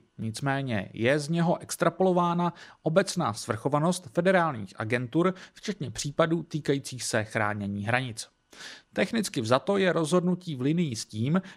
nicméně je z něho extrapolována obecná svrchovanost federálních agentur, včetně případů týkajících se chránění hranic. Technicky vzato je rozhodnutí v linii s tím,